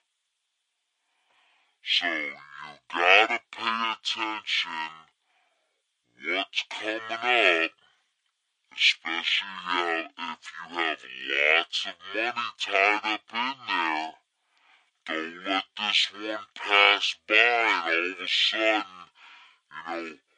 So you gotta pay attention what's coming up, especially if you have lots of money tied up in there. Don't let this one pass by and all of a sudden, you know,